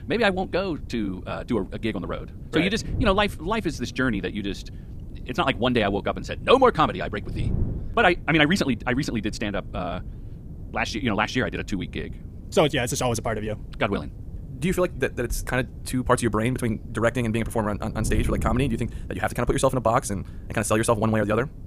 maybe i won't go to uh, do a, a gig on the road right. so you just you know life life is this journey that you just it's not like one day I woke up and said no more comedy. I break with thee, but I—I I mean, I recently—I recently did stand up uh last year. You know, last year I did a two-week gig. So it's yeah, it's just always a part of you. God willing. Do you feel like that that it's kind of two parts of your brain between directing and being a performer on on, on stage for like comedy? Do you think that you have to kind of put yourself in a box and and kind of sell yourself one way or the other?